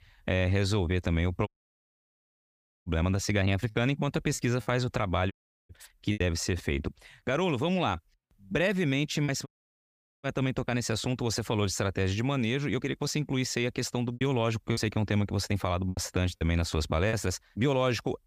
é, resolver também o problema da cigarrinha africana, enquanto a pesquisa faz o trabalho que deve ser feito. Garolo, vamos lá. Brevemente, mas você vai também tocar nesse assunto, você falou de estratégia de manejo, e eu queria que você incluísse aí a questão do biológico, porque eu sei que é um tema que você tem falado bastante também nas suas palestras. Biológico